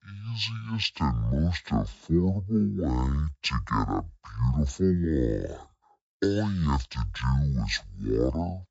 easiest and most affordable way to get a beautiful lawn. All you have to do is water